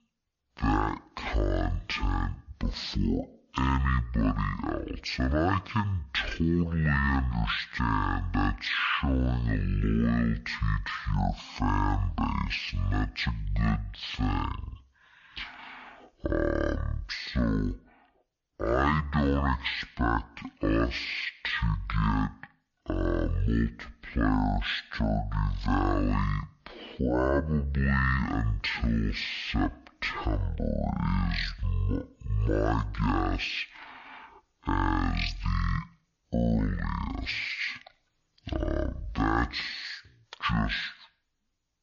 That content before anybody else. And I can totally understand that's showing a loyalty to your fan base, and that's a good thing. Um, so I don't expect us to get uh, multiplayer Stardew Valley probably until September, is m- my guess as the earliest. Uh, that's just